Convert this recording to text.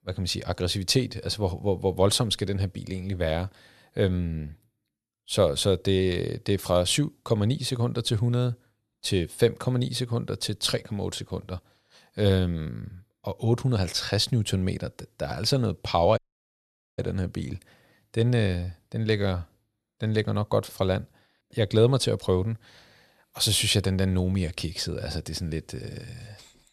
hvor, kan man sige, aggressivitet. Altså hvor, hvor, hvor voldsom skal den her bil egentlig være? Øhm, så så det, det er fra 7,9 sekunder til 100 til 5,9 sekunder til 3,8 sekunder. Øhm, og 850 Nm, der er altså noget power i den her bil. Den, øh, den, ligger, den ligger nok godt fra land. Jeg glæder mig til at prøve den. Og så synes jeg, at den der nomi-kiksede, altså det er sådan lidt...